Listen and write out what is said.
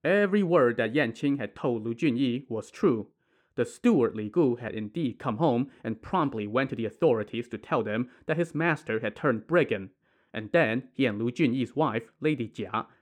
every word that Yan Qing had told Lu Junyi was true. The steward Li Gu had indeed come home and promptly went to the authorities to tell them that his master had turned brigand. And then he and Lu Junyi's wife, Lady Jia,